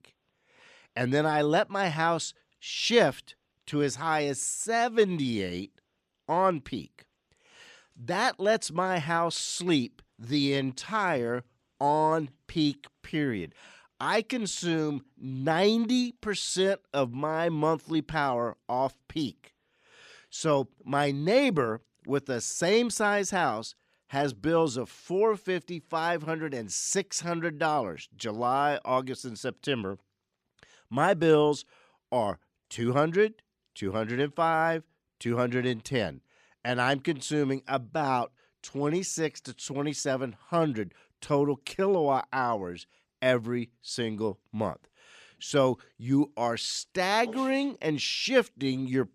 And then I let my house shift to as high as 78 on peak. That lets my house sleep. The entire on peak period. I consume 90% of my monthly power off peak. So my neighbor with the same size house has bills of $450, and $600 July, August, and September. My bills are $200, $205, $210, and I'm consuming about 26 to 2700 total kilowatt hours every single month. So you are staggering and shifting your